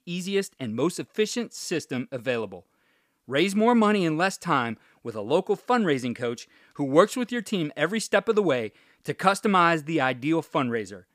easiest and most efficient system available. Raise more money in less time with a local fundraising coach who works with your team every step of the way to customize the ideal fundraiser.